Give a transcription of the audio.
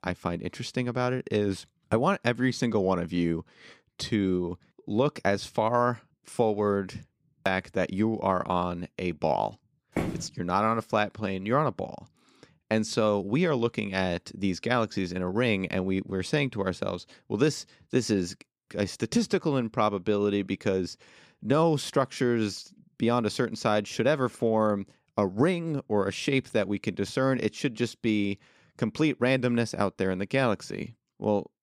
I find interesting about it is, I want every single one of you to look as far forward back that you are on a ball. It's, you're not on a flat plane, you're on a ball. And so we are looking at these galaxies in a ring, and we, we're saying to ourselves, well, this, this is a statistical improbability because no structures beyond a certain size should ever form a ring or a shape that we can discern. It should just be complete randomness out there in the galaxy. Well,